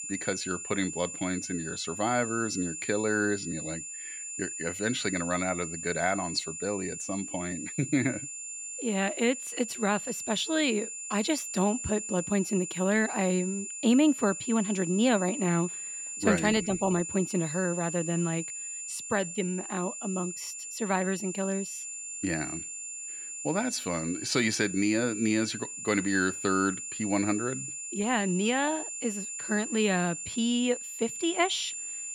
because you're putting blood points into your survivors and your killers, and you're like, you're, you're eventually going to run out of the good add-ons for Billy at some point. yeah, it's it's rough, especially. I just don't put blood points in the killer. I'm aiming for a P100 Neo right now, so right. I'm trying to dump all my points into her rather than like spread them out amongst survivors and killers yeah well that's fun so you said nia nia's going to be your third p100 yeah nia is currently a p50-ish